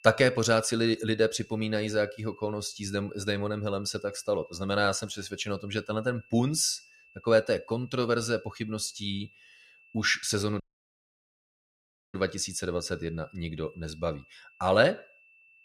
Také pořád si li, lidé připomínají, za jakých okolností s Damonem de, Hillem se tak stalo. To znamená, já jsem přesvědčen o tom, že tenhle ten punc, takové té kontroverze, pochybností už sezonu 2021 nikdo nezbaví. Ale